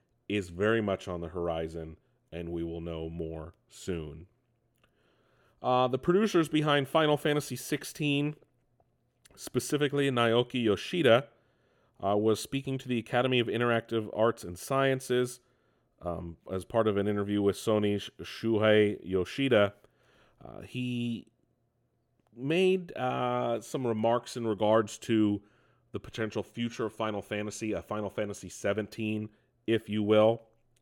is very much on the horizon and we will know more soon uh, the producers behind Final Fantasy 16, specifically Naoki Yoshida, uh, was speaking to the Academy of Interactive Arts and Sciences um, as part of an interview with Sony Shuhei Yoshida. Uh, he made uh, some remarks in regards to the potential future of Final Fantasy, a uh, Final Fantasy 17, if you will,